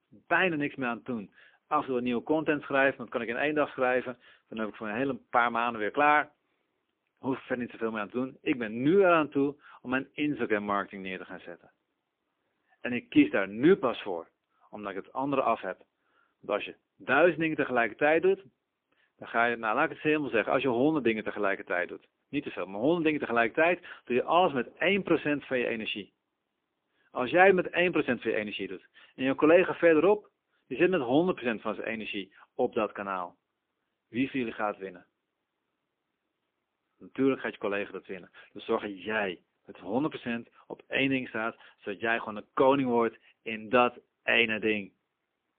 bijna niks meer aan het doen. Af en toe een nieuwe content schrijven, maar dat kan ik in één dag schrijven. Dan heb ik voor een hele paar maanden weer klaar. Hoef ik verder niet zoveel meer aan te doen. Ik ben nu eraan toe om mijn Instagram marketing neer te gaan zetten. En ik kies daar nu pas voor, omdat ik het andere af heb. Want als je duizend dingen tegelijkertijd doet, dan ga je, nou laat ik het simpel zeggen, als je honderd dingen tegelijkertijd doet, niet te veel, maar honderd dingen tegelijkertijd, doe je alles met 1% van je energie. Als jij het met 1% van je energie doet en je collega verderop die zit met 100% van zijn energie op dat kanaal, wie van jullie gaat winnen? Natuurlijk gaat je collega dat winnen. Dus zorg dat jij met 100% op één ding staat, zodat jij gewoon een koning wordt in dat ene ding.